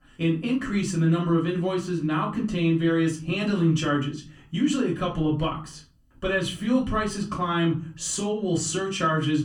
an increase in the number of invoices now contain various handling charges usually a couple of bucks but as fuel prices climb so will surcharges